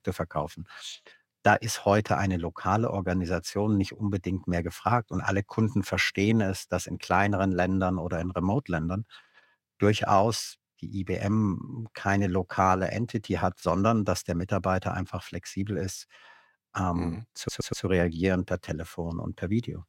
verkaufen. Da ist heute eine lokale Organisation nicht unbedingt mehr gefragt und alle Kunden verstehen es, dass in kleineren Ländern oder in Remote-Ländern durchaus die IBM keine lokale Entity hat, sondern dass der Mitarbeiter einfach flexibel ist ähm, mhm. zu reagieren per Telefon und per Video.